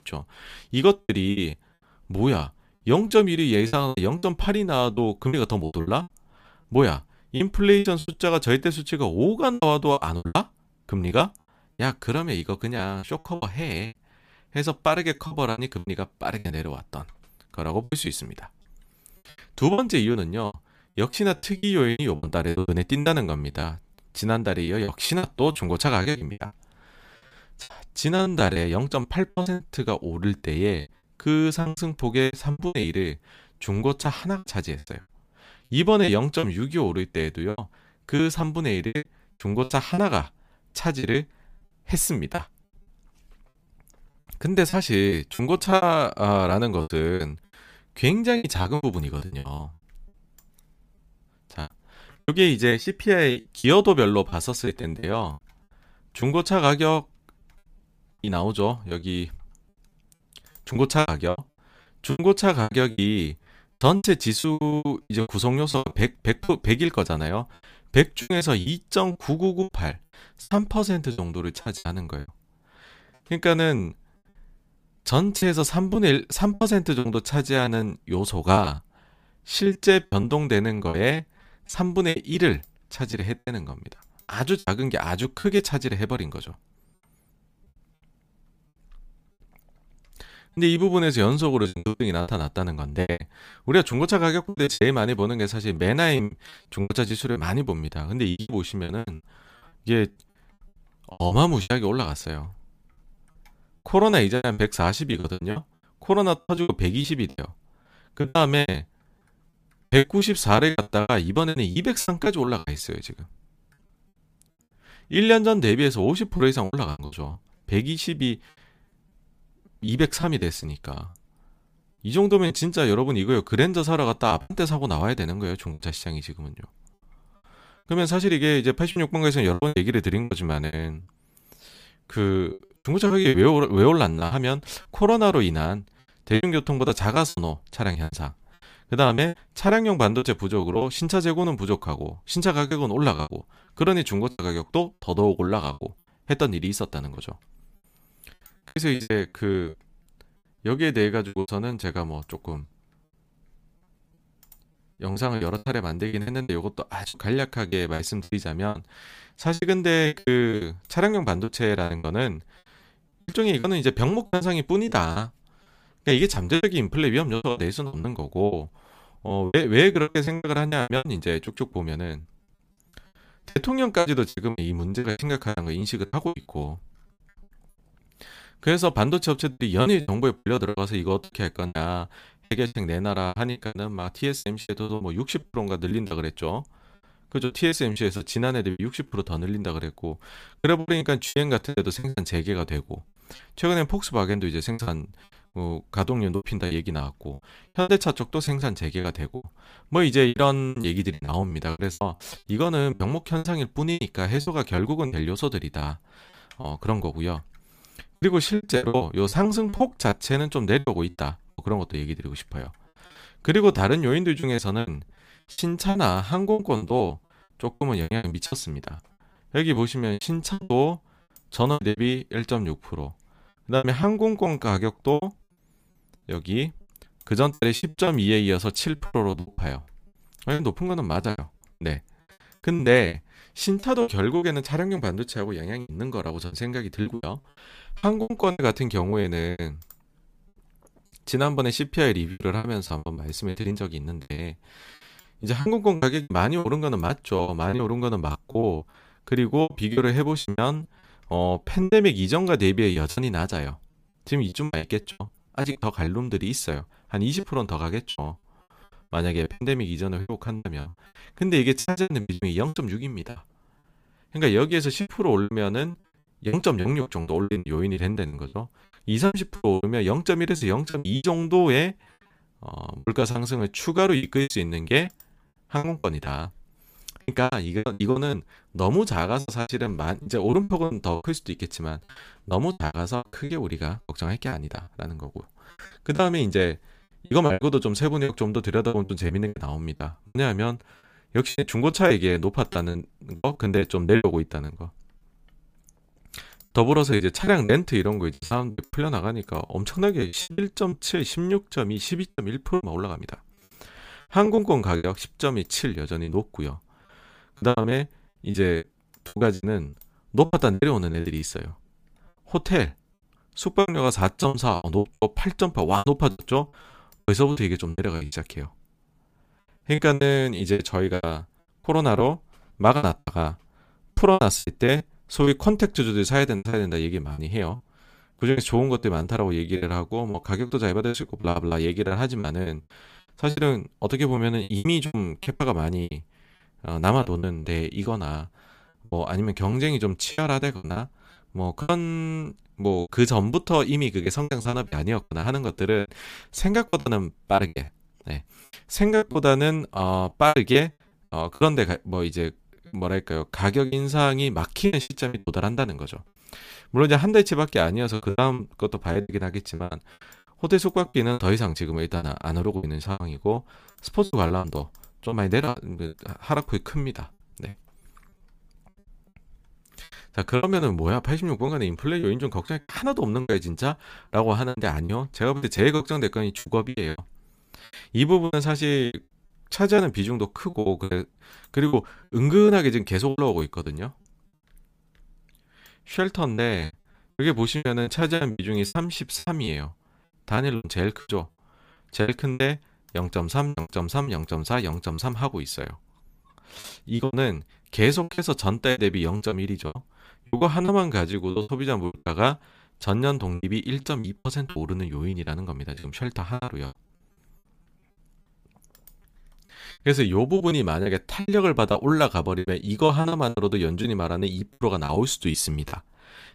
이것들이 뭐야. 0.1이 예상하나 0.8이 나와도 금리가 더못 올라? 뭐야. 인플레이션 숫자가 절대 수치가 5가 나와도 안 올라 금리가 야 그러면 이거 그냥 쇼커버 해 해서 빠르게 커버라니 금리가 빠르게 내려왔던 거라고 볼수 있습니다. 두 번째 이유는요 역시나 특이 요인이 요번 달에도 눈에 띈다는 겁니다. 지난달에 이어 역시나 또 중고차 가격입니다. 자, 지난달에 0.8%가 오를 때에 그 상승폭의 3분의 1을 중고차 하나가 차지했어요. 이번에 0.6이 오를 때에도요, 그 3분의 1을 중고차 하나가 차지를 했습니다. 근데 사실 중고차라는 것은 굉장히 작은 부분이거든요. 자, 이게 이제 CPI 기여도별로 봤었을 텐데요. 중고차 가격이 나오죠. 여기 중고차 가격. 중고차 가격이 전체 지수 이제 구성 요소가 100, 100, 100일 거잖아요. 100 중에서 2.9998, 3% 정도를 차지하는 거예요. 그러니까는 전체에서 3분의 1, 3% 정도 차지하는 요소가 실제 변동되는 거에 3분의 1을 차지를 했다는 겁니다. 아주 작은 게 아주 크게 차지를 해버린 거죠. 근데 이 부분에서 연속으로 지금 급등이 나타났다는 건데 우리가 중고차 가격보에 대해 제일 많이 보는 게 사실 매나임 중고차 지수를 많이 봅니다. 근데 이게 보시면은 이게 어마무시하게 올라갔어요. 코로나 이전에 한 140이거든요. 코로나 터지고 120이 돼요. 그 다음에 194를 갔다가 이번에는 203까지 올라가 있어요 지금. 1년 전 대비해서 50% 이상 올라간 거죠. 120이 203이 됐으니까 이 정도면 진짜 여러분 이거요. 그랜저 사러 갔다 아반떼 사고 나와야 되는 거예요 중고차 시장이 지금은요. 그러면 사실 이게 이제 8 6번까에서 여러분 얘기를 드린 거지만은 그 중고차 가격이 왜 올랐나 하면 코로나로 인한 대중교통보다자가선호 차량 현상, 그 다음에 차량용 반도체 부족으로 신차 재고는 부족하고 신차 가격은 올라가고 그러니 중고차 가격도 더더욱 올라가고 했던 일이 있었다는 거죠. 그래서 이제 그 여기에 대해 가지고서는 제가 뭐 조금 영상을 여러 차례 만들긴 했는데 이것도 아주 간략하게 말씀드리자면 사실 근데 그 차량용 반도체라는 거는 일종의 이거는 이제 병목 현상이 뿐이다. 그러니까 이게 잠재적인 인플레 위험 요소가 될 수는 없는 거고 어왜왜 왜 그렇게 생각을 하냐면 이제 쭉쭉 보면은 대통령까지도 지금 이 문제가 심각하다는 걸 인식을 하고 있고 그래서 반도체 업체들이 연일 정부에 불려 들어가서 이거 어떻게 할 거냐? 해결책 내놔라 하니까는 막 t s m c 에서도뭐 60%인가 늘린다 그랬죠. 그죠 TSMC에서 지난해 대비 60%더 늘린다 그랬고. 그래 버리니까 GN 같은 데도 생산 재개가 되고. 최근에 폭스바겐도 이제 생산 가동률 높인다 얘기 나왔고. 현대차 쪽도 생산 재개가 되고. 뭐 이제 이런 얘기들이 나옵니다. 그래서 이거는 병목 현상일 뿐이니까 해소가 결국은 될 요소들이다. 어 그런 거고요. 그리고 실제로 이 상승 폭 자체는 좀 내려오고 있다. 뭐 그런 것도 얘기 드리고 싶어요. 그리고 다른 요인들 중에서는 신차나 항공권도 조금은 영향을 미쳤습니다. 여기 보시면 신차도 전월 대비 1.6%. 그 다음에 항공권 가격도 여기 그 전달에 10.2에 이어서 7%로 높아요. 아니 높은 거는 맞아요. 네. 근데 신차도 결국에는 차량용 반도체하고 영향이 있는 거라고 전 생각이 들고요. 항공권의 같은 경우에는 지난번에 CPI 리뷰를 하면서 한번 말씀을 드린 적이 있는데 이제 항공권 가격이 많이 오른 거는 맞죠. 많이 오른 거는 맞고 그리고 비교를 해보시면 어 팬데믹 이전과 대비해 여전히 낮아요. 지금 이쯤 와 있겠죠. 아직 더갈 놈들이 있어요. 한 20%는 더 가겠죠. 만약에 팬데믹 이전을 회복한다면 근데 이게 차지하는 비중이 0.6입니다. 그러니까 여기에서 10% 올리면은 0.06 정도 올리는 요인이 된다는 거죠. 2 3 0 오르면 0.1에서 0.2 정도의 물가 상승을 추가로 이끌 수 있는 게 항공권이다. 그러니까 이거, 이거는 이거 너무 작아서 사실은 만 이제 오른 폭은더클 수도 있겠지만 너무 작아서 크게 우리가 걱정할 게 아니다라는 거고 그다음에 이제 이거 말고도 좀 세분이 역좀더 들여다보면 좀 재밌는 게 나옵니다. 뭐냐면 역시 중고차에게 높았다는 거 근데 좀 내려오고 있다는 거. 더불어서 이제 차량 렌트 이런 거 이제 사람들이 풀려 나가니까 엄청나게 11.7, 16.2, 12.1%만 올라갑니다. 항공권 가격 10.27 여전히 높고요. 그 다음에 이제 두 가지는 높았다 내려오는 애들이 있어요. 호텔 숙박료가 4.4, 어 높죠? 8.8, 와 높아졌죠? 벌써부터 이게 좀 내려가기 시작해요. 그러니까는 이제 저희가 코로나로 막아놨다가 풀어놨을 때 소위 컨택 주주들이 사야 된다 사야 된다 얘기 많이 해요. 그중에 좋은 것들이 많다라고 얘기를 하고 뭐 가격도 잘 받을 수 있고 블라블라 얘기를 하지만은 사실은 어떻게 보면은 이미 좀 캐파가 많이 어, 남아도는 데 이거나 뭐 아니면 경쟁이 좀 치열하다거나 뭐 그런 뭐 그전부터 이미 그게 성장산업이 아니었거나 하는 것들은 생각보다는 빠르게 네. 생각보다는 어 빠르게 어 그런데 뭐 이제 뭐랄까요? 가격 인상이 막히는 시점이 도달한다는 거죠. 물론, 이제 한 달치밖에 아니어서 그 다음 것도 봐야 되긴 하겠지만, 호텔 숙박비는 더 이상 지금 일단 안 오르고 있는 상황이고, 스포츠 관람도 좀 많이 내려, 하락폭이 큽니다. 네. 자, 그러면은 뭐야? 86번간에 인플레이 요인 좀 걱정할 게 하나도 없는 거야, 진짜? 라고 하는데 아니요? 제가 볼때 제일 걱정될 건이 주겁이에요. 이 부분은 사실 차지하는 비중도 크고, 그래. 그리고, 은근하게 지금 계속 올라오고 있거든요. 쉘터인데, 여기 보시면은 차지한 비중이 33이에요. 단일론 제일 크죠? 제일 큰데, 0.3, 0.3, 0.4, 0.3 하고 있어요. 이거는 계속해서 전에 대비 0.1이죠. 요거 하나만 가지고도 소비자 물가가 전년 동기비 1.2% 오르는 요인이라는 겁니다. 지금 쉘터 하나로요. 그래서 이 부분이 만약에 탄력을 받아 올라가 버리면 이거 하나만으로도 연준이 말하는 2%가 나올 수도 있습니다.